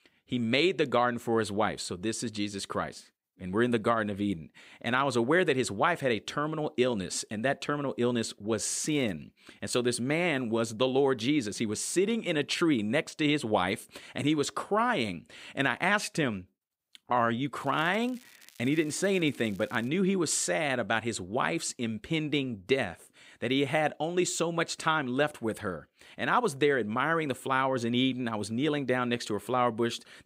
He made the garden for his wife. So this is Jesus Christ. And we're in the Garden of Eden. And I was aware that his wife had a terminal illness and that terminal illness was sin. And so this man was the Lord Jesus. He was sitting in a tree next to his wife and he was crying. And I asked him, Are you crying? and he didn't say anything but i knew he was sad about his wife's impending death that he had only so much time left with her and i was there admiring the flowers in eden i was kneeling down next to a flower bush